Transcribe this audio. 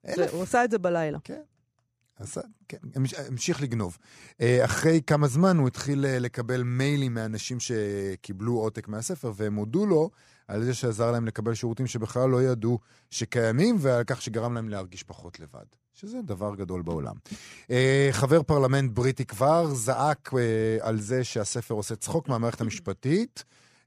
והוא עשה את זה בלילה. כן, עשה, כן. המש... המשיך לגנוב. אה, אחרי כמה זמן הוא התחיל אה, לקבל מיילים מאנשים שקיבלו עותק מהספר, והם הודו לו על זה שעזר להם לקבל שירותים שבכלל לא ידעו שקיימים, ועל כך שגרם להם, להם להרגיש פחות לבד. שזה דבר גדול בעולם. Uh, חבר פרלמנט בריטי כבר זעק uh, על זה שהספר עושה צחוק מהמערכת המשפטית.